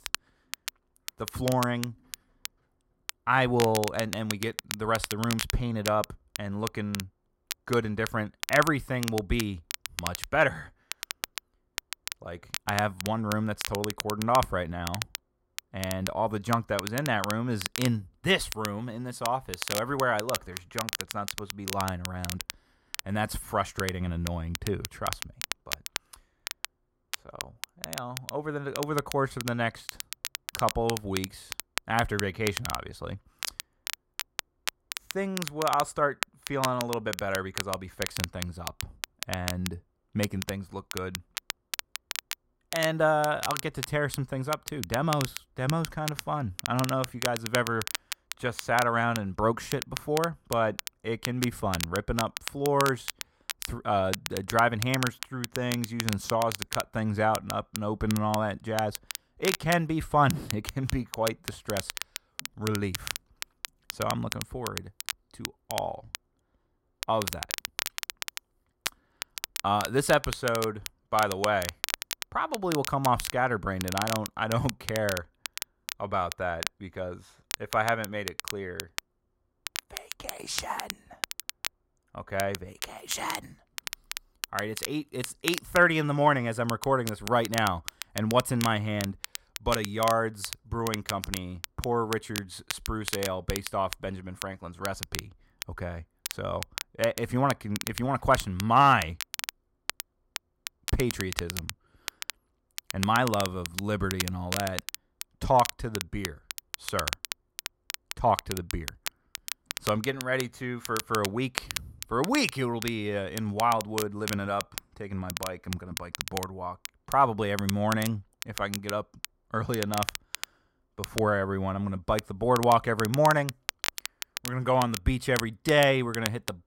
the flooring, I will, and, and we get the rest of the rooms painted up and looking good and different. Everything will be much better. Like, I have one room that's totally cordoned off right now, and all the junk that was in that room is in this room, in this office. So, everywhere I look, there's junk that's not supposed to be lying around and that's frustrating and annoying too trust me but so you know over the over the course of the next couple of weeks after vacation obviously things will i'll start feeling a little bit better because i'll be fixing things up and making things look good and uh i'll get to tear some things up too demos demos kind of fun i don't know if you guys have ever just sat around and broke shit before but it can be fun ripping up floors, th- uh, driving hammers through things, using saws to cut things out and up and open and all that jazz. It can be fun. It can be quite the stress relief. So I'm looking forward to all of that. Uh, this episode, by the way, probably will come off scatterbrained. And I don't. I don't care about that because if I haven't made it clear vacation okay vacation all right it's 8 it's 8:30 in the morning as i'm recording this right now and what's in my hand but a yards brewing company poor richard's spruce ale based off benjamin franklin's recipe okay so if you want to if you want to question my patriotism and my love of liberty and all that talk to the beer sir talk to the beer so I'm getting ready to, for, for a week, for a week it will be uh, in Wildwood, living it up, taking my bike. I'm going to bike the boardwalk probably every morning if I can get up early enough before everyone. I'm going to bike the boardwalk every morning. We're going to go on the beach every day. We're going to hit the